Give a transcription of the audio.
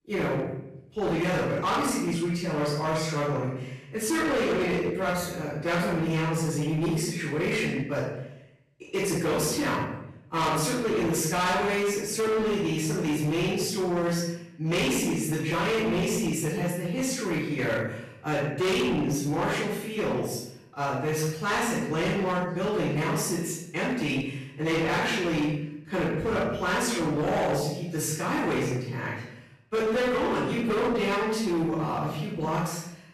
you know pull together but obviously these retailers are struggling and certainly i mean it, perhaps uh, downtown minneapolis has a unique situation but it's a ghost town um, certainly in the skyways certainly the, some of these main stores macy's the giant macy's that has the history here uh, Dayton's Marshall Fields, uh, this classic landmark building, now sits empty. And they've actually kind of put up plaster walls to keep the skyways intact, but they're gone. You go down to uh, a few blocks